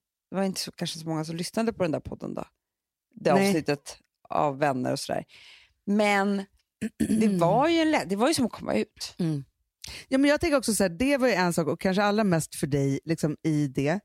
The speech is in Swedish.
Det var inte så, kanske inte så många som lyssnade på den där podden då. Det avsnittet av Vänner och sådär. Men det, var ju en lä- det var ju som att komma ut. Mm. Ja, men Jag tänker också att det var ju en sak, och kanske allra mest för dig liksom, i det.